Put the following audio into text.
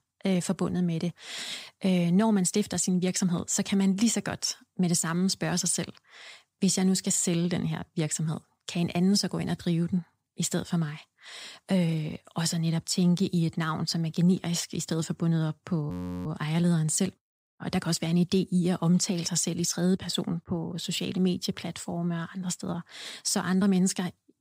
øh, forbundet med det. Øh, når man stifter sin virksomhed, så kan man lige så godt med det samme spørge sig selv, hvis jeg nu skal sælge den her virksomhed, kan en anden så gå ind og drive den i stedet for mig? Øh, og så netop tænke i et navn, som er generisk, i stedet for bundet op på ejerlederen selv. Og der kan også være en idé i at omtale sig selv i tredje person på sociale medieplatforme og andre steder, så andre mennesker